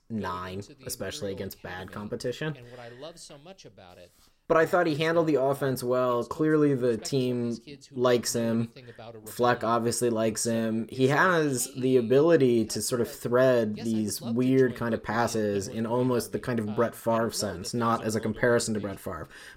nine, especially against bad competition. But I thought he handled the offense well. Clearly, the team likes him. Fleck obviously likes him. He has the ability to sort of thread these weird kind of passes in almost the kind of Brett Favre sense, not as a comparison to Brett Favre,